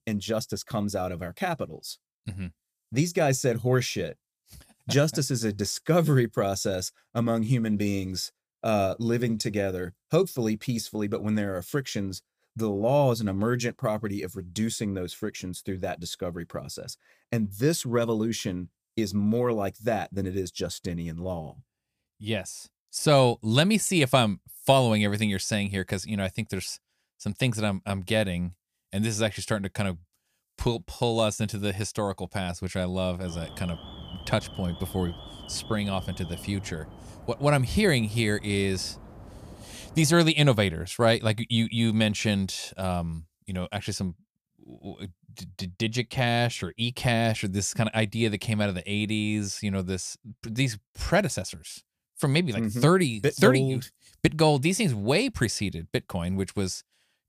and justice comes out of our capitals. Mm-hmm. These guys said horseshit. Justice is a discovery process among human beings uh, living together, hopefully peacefully, but when there are frictions, the law is an emergent property of reducing those frictions through that discovery process And this revolution is more like that than it is Justinian law. Yes so let me see if I'm following everything you're saying here because you know I think there's some things that I'm I'm getting and this is actually starting to kind of pull pull us into the historical past, which I love as a kind of touch point before we spring off into the future. what what I'm hearing here is, these early innovators, right? Like you, you mentioned, um, you know, actually some, d- d- digit cash or e or this kind of idea that came out of the eighties. You know, this these predecessors from maybe like mm-hmm. 30, bit, 30 gold. Years, bit gold. These things way preceded Bitcoin, which was